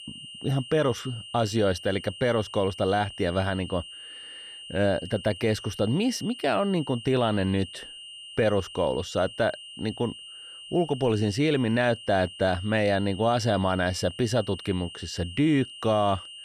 Ihan perusasioista, eli peruskoulusta lähtien vähän niin kuin, ö, tätä keskustelua. Mikä on niin kuin tilanne nyt peruskoulussa? Että niin kuin ulkopuolisin silmin näyttää, että meidän niin kuin asema on näissä pisatutkimuksissa dyykkaa.